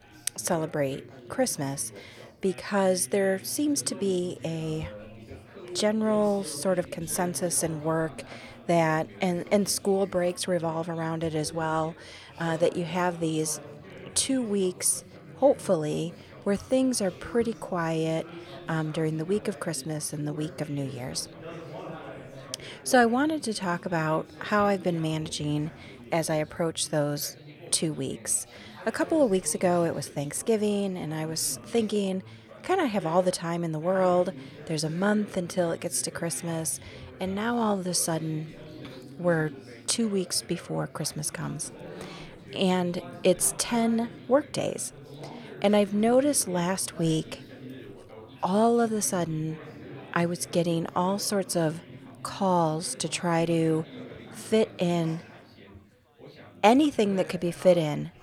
celebrate Christmas, because there seems to be a general sort of consensus and work that, and, and school breaks revolve around it as well, uh, that you have these two weeks, hopefully, where things are pretty quiet um, during the week of Christmas and the week of New Year's. So, I wanted to talk about how I've been managing as I approach those two weeks. A couple of weeks ago, it was Thanksgiving, and I was thinking, kind of, I kinda have all the time in the world. There's a month until it gets to Christmas. And now, all of a sudden, we're two weeks before Christmas comes. And it's 10 work days. And I've noticed last week, all of a sudden, I was getting all sorts of. Calls to try to fit in anything that could be fit in